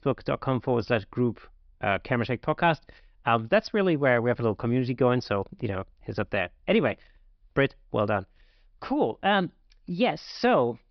forward slash group uh, Camera Shake Podcast. Um, that's really where we have a little community going. So, you know, it's up there. Anyway, Britt, well done. Cool. Um, yes. So.